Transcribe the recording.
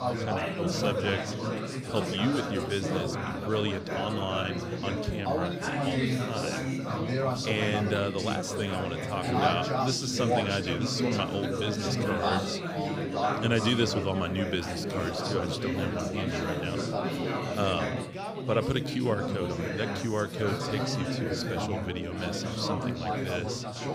all kinds of cool subjects to help you with your business, be brilliant online, on camera, and all the time. And uh, the last thing I want to talk about this is something I do. This is one of my old business cards. And I do this with all my new business cards too. I just don't have one handy right now. Um, but I put a QR code on it. That QR code takes you to a special video message, something like this,